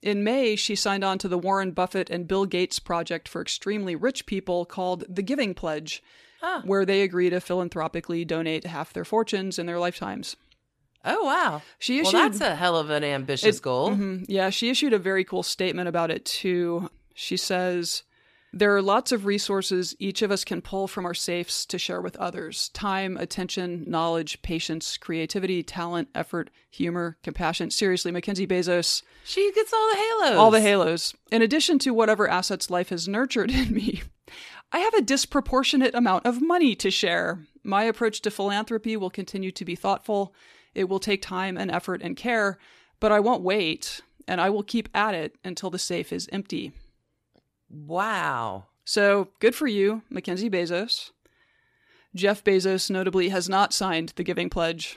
in may she signed on to the warren buffett and bill gates project for extremely rich people called the giving pledge. Huh. Where they agree to philanthropically donate half their fortunes in their lifetimes. Oh wow! She well, issued that's a hell of an ambitious it, goal. It, mm-hmm. Yeah, she issued a very cool statement about it too. She says there are lots of resources each of us can pull from our safes to share with others: time, attention, knowledge, patience, creativity, talent, effort, humor, compassion. Seriously, Mackenzie Bezos. She gets all the halos. All the halos. In addition to whatever assets life has nurtured in me. I have a disproportionate amount of money to share. My approach to philanthropy will continue to be thoughtful. It will take time and effort and care, but I won't wait and I will keep at it until the safe is empty. Wow. So, good for you, MacKenzie Bezos. Jeff Bezos notably has not signed the giving pledge